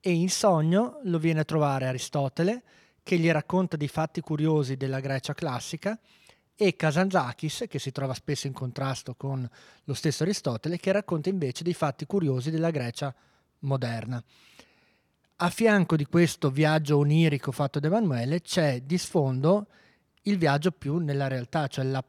e in sogno lo viene a trovare Aristotele che gli racconta dei fatti curiosi della Grecia classica e Casanzacchis che si trova spesso in contrasto con lo stesso Aristotele che racconta invece dei fatti curiosi della Grecia classica moderna. A fianco di questo viaggio onirico fatto da Emanuele c'è di sfondo il viaggio più nella realtà, cioè la